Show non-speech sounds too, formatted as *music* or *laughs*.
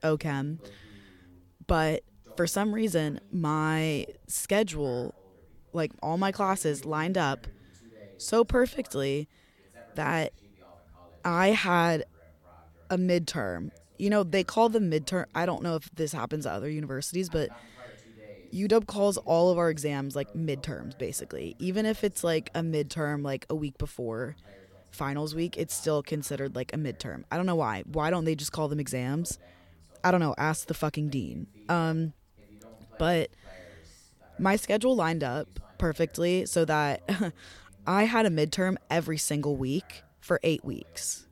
OChem. But for some reason my schedule like all my classes lined up so perfectly that I had a midterm you know, they call the midterm. I don't know if this happens at other universities, but UW calls all of our exams like midterms, basically. Even if it's like a midterm, like a week before finals week, it's still considered like a midterm. I don't know why. Why don't they just call them exams? I don't know. Ask the fucking dean. Um, but my schedule lined up perfectly so that *laughs* I had a midterm every single week for eight weeks.